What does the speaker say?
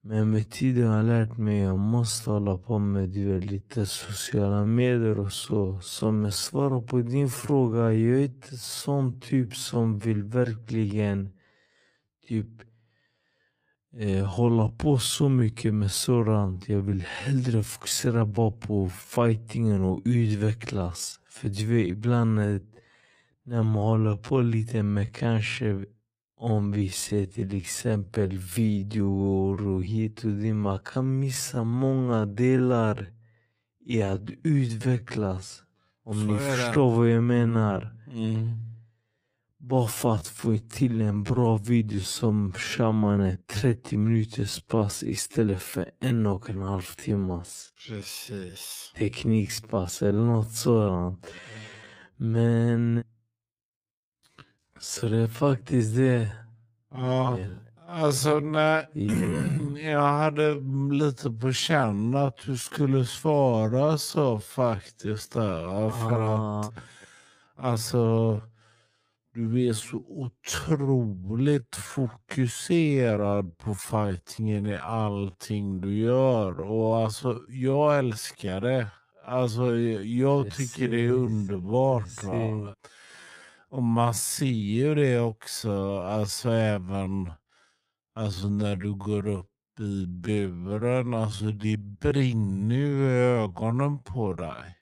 Men med tiden har jag lärt mig att jag måste hålla på med lite sociala medier och så. Som jag svarar på din fråga, jag är inte sån typ som vill verkligen typ, eh, hålla på så mycket med sådant. Jag vill hellre fokusera bara på fightingen och utvecklas. För du vet, ibland när man håller på lite med kanske, om vi ser till exempel videor och hit och dit, man kan missa många delar i att utvecklas. Om ni förstår det. vad jag menar. Mm. Bara för att få till en bra video som kör man en 30 minuters pass istället för en och en halv timmas teknikspass eller något sådant. Mm. Men så det är faktiskt det. Ja, alltså när, jag hade lite på känna att du skulle svara så faktiskt. Där, för Aha. att alltså, Du är så otroligt fokuserad på fightingen i allting du gör. Och, alltså, jag älskar det, alltså, jag, jag tycker det är underbart. Och man ser ju det också, alltså även alltså, när du går upp i buren, alltså, det brinner ju i ögonen på dig.